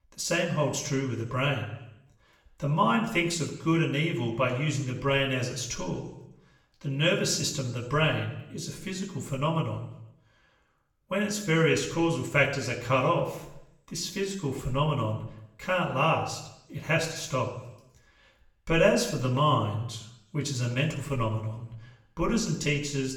The same holds true with the brain. The mind thinks of good and evil by using the brain as its tool. The nervous system of the brain is a physical phenomenon. When its various causal factors are cut off, this physical phenomenon can't last, it has to stop. But as for the mind, which is a mental phenomenon, Buddhism teaches